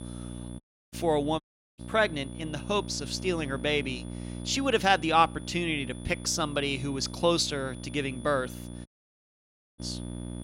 for a woman pregnant in the hopes of stealing her baby, she would have had the opportunity to pick somebody who was closer to giving birth was.